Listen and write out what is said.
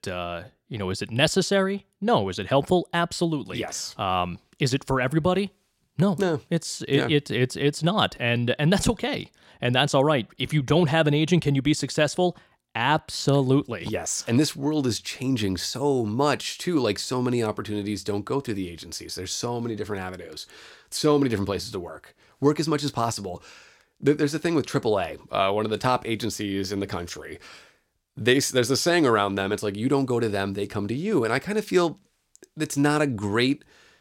uh, you know is it necessary no is it helpful absolutely yes um, is it for everybody no no it's it, yeah. it, it, it's it's not and and that's okay and that's all right if you don't have an agent can you be successful absolutely yes and this world is changing so much too like so many opportunities don't go through the agencies there's so many different avenues so many different places to work work as much as possible there's a thing with AAA, uh, one of the top agencies in the country. They there's a saying around them. It's like you don't go to them; they come to you. And I kind of feel that's not a great